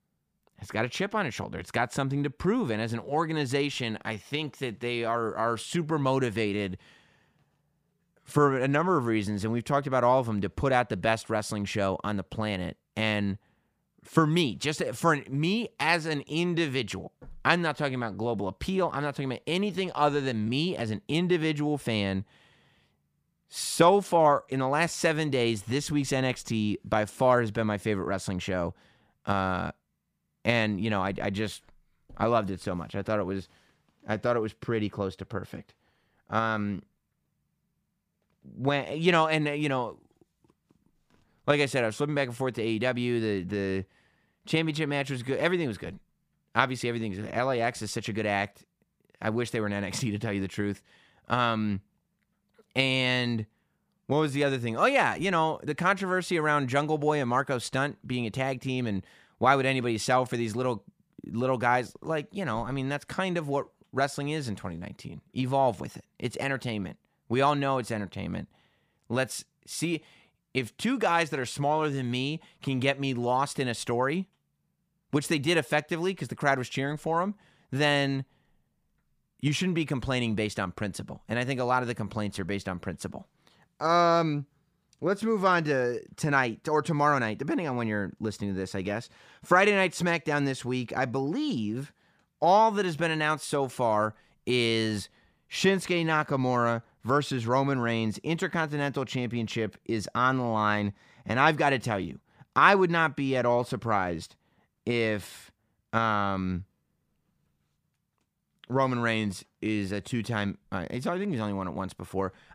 has got a chip on its shoulder it's got something to prove and as an organization i think that they are are super motivated for a number of reasons and we've talked about all of them to put out the best wrestling show on the planet and for me just for me as an individual i'm not talking about global appeal i'm not talking about anything other than me as an individual fan so far, in the last seven days, this week's NXT by far has been my favorite wrestling show, uh, and you know, I, I just I loved it so much. I thought it was, I thought it was pretty close to perfect. Um, when you know, and uh, you know, like I said, I was flipping back and forth to AEW. The the championship match was good. Everything was good. Obviously, everything's LAX is such a good act. I wish they were in NXT to tell you the truth. Um, and what was the other thing oh yeah you know the controversy around jungle boy and marco stunt being a tag team and why would anybody sell for these little little guys like you know i mean that's kind of what wrestling is in 2019 evolve with it it's entertainment we all know it's entertainment let's see if two guys that are smaller than me can get me lost in a story which they did effectively cuz the crowd was cheering for them then you shouldn't be complaining based on principle. And I think a lot of the complaints are based on principle. Um, let's move on to tonight or tomorrow night, depending on when you're listening to this, I guess. Friday night SmackDown this week, I believe all that has been announced so far is Shinsuke Nakamura versus Roman Reigns. Intercontinental Championship is on the line. And I've got to tell you, I would not be at all surprised if. Um, Roman Reigns is a two time, uh, I think he's only won it once before.